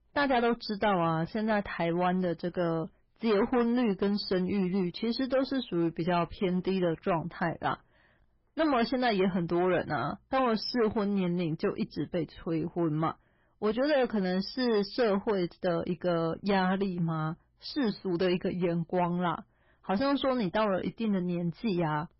大家都知道啊，现在台湾的这个结婚率跟生育率其实都是属于比较偏低的状态啦。那么现在也很多人啊，到了适婚年龄就一直被催婚嘛。我觉得可能是社会的一个压力吗？世俗的一个眼光啦，好像说你到了一定的年纪啊